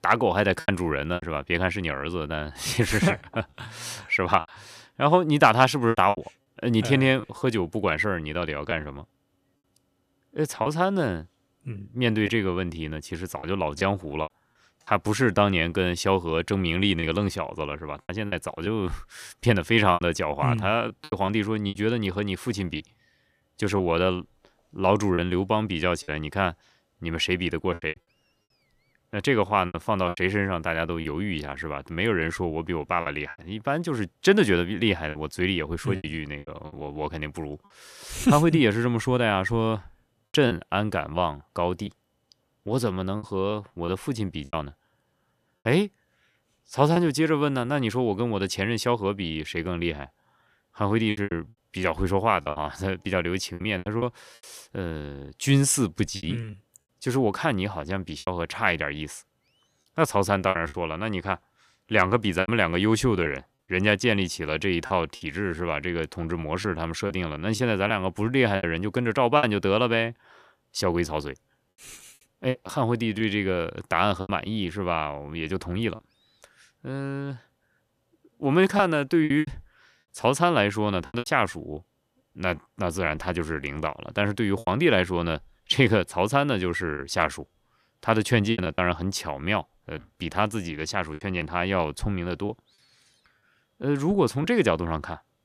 打狗还得看主人呢，是吧？别看是你儿子，但其实是 是吧？然后你打他是不是打我？呃、你天天喝酒不管事儿、呃，你到底要干什么？呃，曹参呢？嗯，面对这个问题呢，其实早就老江湖了。他不是当年跟萧何争名利那个愣小子了，是吧？他现在早就变得非常的狡猾、嗯。他对皇帝说：“你觉得你和你父亲比，就是我的老主人刘邦比较起来，你看你们谁比得过谁？”那这个话呢，放到谁身上，大家都犹豫一下，是吧？没有人说我比我爸爸厉害，一般就是真的觉得厉害的，我嘴里也会说几句那个，嗯、我我肯定不如。汉、嗯、惠帝也是这么说的呀，说朕安敢望高帝？我怎么能和我的父亲比较呢？哎，曹参就接着问呢，那你说我跟我的前任萧何比谁更厉害？汉惠帝是比较会说话的哈，他比较留情面，他说，呃，君似不及。嗯就是我看你好像比萧何差一点意思，那曹参当然说了，那你看两个比咱们两个优秀的人，人家建立起了这一套体制是吧？这个统治模式他们设定了，那现在咱两个不是厉害的人，就跟着照办就得了呗。萧规曹随，诶，汉惠帝对这个答案很满意是吧？我们也就同意了。嗯，我们看呢，对于曹参来说呢，他的下属，那那自然他就是领导了，但是对于皇帝来说呢？这个曹参呢，就是下属，他的劝诫呢，当然很巧妙，呃，比他自己的下属劝谏他要聪明的多。呃，如果从这个角度上看，